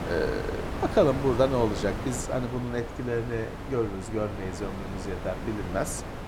Ee, bakalım burada ne olacak? Biz hani bunun etkilerini görürüz görmeyiz. ömrümüz yeter bilinmez.